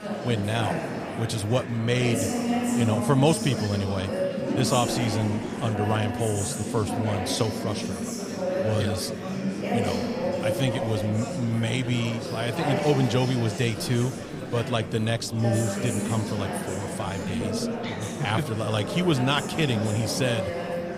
win now which is what made you know for most people anyway this offseason under ryan poles the first one so frustrating was yeah. you know i think it was m- maybe like i think Obin Jovi was day two but like the next move didn't come for like four or five days after like he was not kidding when he said